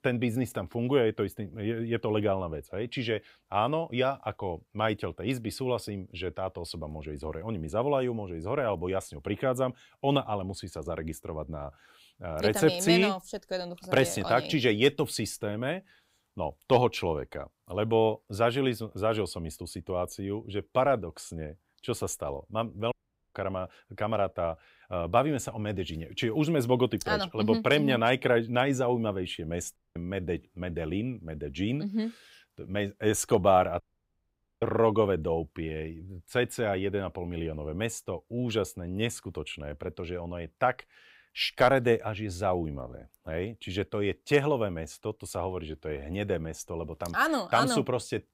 ten biznis tam funguje, je to, istý, je, je to legálna vec. Hej? Čiže áno, ja ako majiteľ tej izby súhlasím, že táto osoba môže ísť hore. Oni mi zavolajú, môže ísť hore, alebo ja s ňou prichádzam. Ona ale musí sa zaregistrovať na recepcii. Je meno, všetko Presne tak, čiže je to v systéme no, toho človeka. Lebo zažili, zažil som istú situáciu, že paradoxne, čo sa stalo? Mám veľmi karma, kamaráta. Bavíme sa o Medežine. Čiže už sme z Bogoty preč. Lebo uh-huh, pre mňa uh-huh. najkra- najzaujímavejšie mesto Medellín. Medežin, uh-huh. Escobar a drogové doupy. CCA 1,5 miliónové mesto. Úžasné, neskutočné, pretože ono je tak škaredé, až je zaujímavé. Hej. Čiže to je tehlové mesto, to sa hovorí, že to je hnedé mesto, lebo tam, ano, tam ano. sú proste